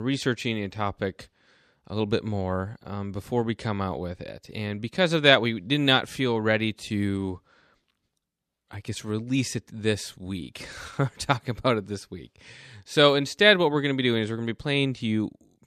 researching a topic a little bit more um, before we come out with it. And because of that, we did not feel ready to, I guess, release it this week. Talk about it this week. So instead, what we're going to be doing is we're going to be playing to you